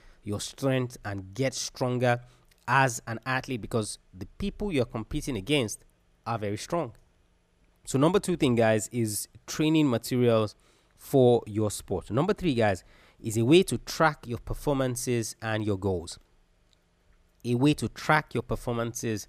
your strength and get stronger as an athlete because the people you're competing against are very strong. So, number two thing, guys, is training materials for your sport. Number three, guys, is a way to track your performances and your goals. A way to track your performances